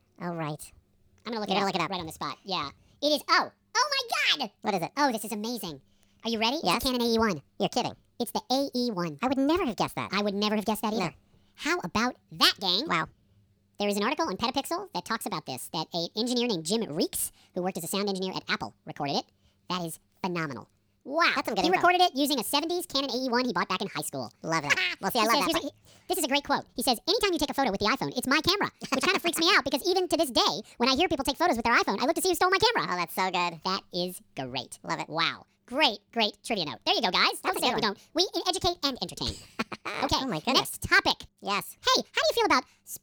oh right i'm gonna look you're it gonna up, look it up right on the spot yeah it is oh oh my god what is it oh this is amazing are you ready yes it's a canon ae1 you're kidding it's the A E one. I would never have guessed that. I would never have guessed that either. No. How about that, gang? Wow. There is an article on Petapixel that talks about this. That a engineer named Jim Reeks, who worked as a sound engineer at Apple, recorded it. That is phenomenal. Wow. That's some good he info. He recorded it using a '70s Canon A E one he bought back in high school. Love that. well, see, I he love says, that Here's part. A, he, This is a great quote. He says, Anytime you take a photo with the iPhone, it's my camera, which kind of freaks me out because even to this day, when I hear people take photos with their iPhone, I look to see who stole my camera. Oh, that's so good. That is great. Love it. Wow. Great, great trivia note. There you go, guys. Don't say that we don't. We educate and entertain. Okay. Oh, my goodness. Next topic. Yes. Hey, how do you feel about